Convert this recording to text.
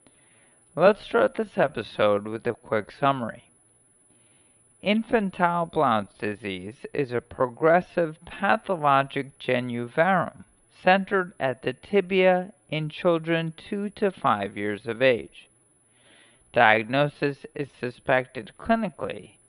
Let's start this episode with a quick summary. Infantile blouse disease is a progressive pathologic genuvarum centered at the tibia in children two to five years of age. Diagnosis is suspected clinically